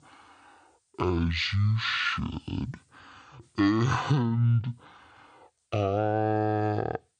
as you should. And uh,